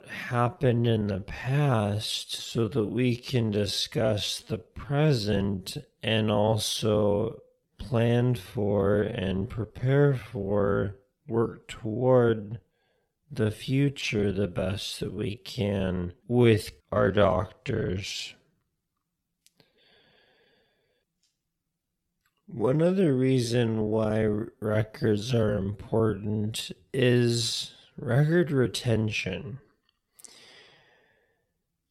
happened in the past so that we can discuss the present and also plan for and prepare for work toward the future the best that we can with our doctors. One other reason why records are important is record retention.